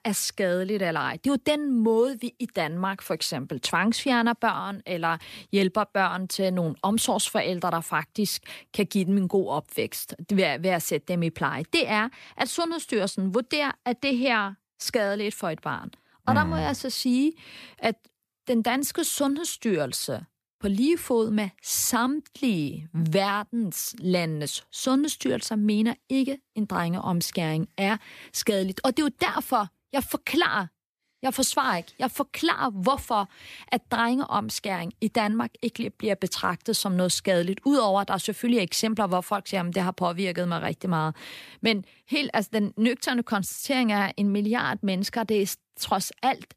er skadeligt eller ej. Det er jo den måde, vi i Danmark for eksempel tvangsfjerner børn, eller hjælper børn til nogle omsorgsforældre, der faktisk kan give dem en god opvækst ved, ved at sætte dem i pleje. Det er, at sundhedsstyrelsen vurderer, at det her skadeligt for et barn. Og mm. der må jeg altså sige, at den danske sundhedsstyrelse på lige fod med samtlige mm. verdenslandenes sundhedsstyrelser, mener ikke, at en drengeomskæring er skadeligt. Og det er jo derfor, jeg forklarer jeg forsvarer ikke. Jeg forklarer, hvorfor at drengeomskæring i Danmark ikke bliver betragtet som noget skadeligt. Udover, at der er selvfølgelig eksempler, hvor folk siger, at det har påvirket mig rigtig meget. Men helt, altså, den nøgterne konstatering er, at en milliard mennesker, det er trods alt